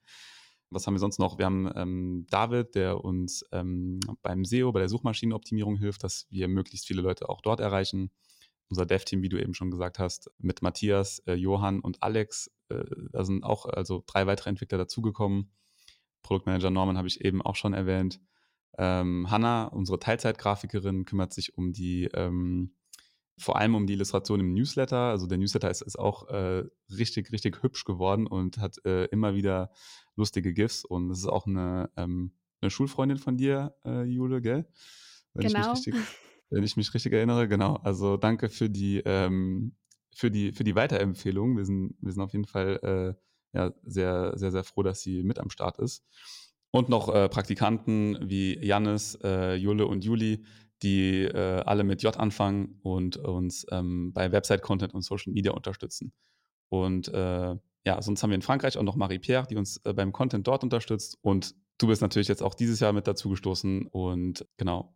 Was haben wir sonst noch? Wir haben ähm, David, der uns ähm, beim SEO, bei der Suchmaschinenoptimierung hilft, dass wir möglichst viele Leute auch dort erreichen. Unser Dev-Team, wie du eben schon gesagt hast, mit Matthias, äh, Johann und Alex. Äh, da sind auch also drei weitere Entwickler dazugekommen. Produktmanager Norman habe ich eben auch schon erwähnt. Ähm, Hanna, unsere Teilzeitgrafikerin, kümmert sich um die. Ähm, vor allem um die Illustration im Newsletter. Also der Newsletter ist, ist auch äh, richtig, richtig hübsch geworden und hat äh, immer wieder lustige GIFs. Und es ist auch eine, ähm, eine Schulfreundin von dir, äh, Jule, gell? Wenn, genau. ich mich richtig, wenn ich mich richtig erinnere, genau. Also danke für die ähm, für die für die Weiterempfehlung. Wir sind, wir sind auf jeden Fall äh, ja, sehr, sehr, sehr froh, dass sie mit am Start ist. Und noch äh, Praktikanten wie Janis, äh, Jule und Juli, die äh, alle mit J anfangen und uns ähm, bei Website Content und Social Media unterstützen. Und äh, ja, sonst haben wir in Frankreich auch noch Marie-Pierre, die uns äh, beim Content dort unterstützt. Und du bist natürlich jetzt auch dieses Jahr mit dazugestoßen und genau,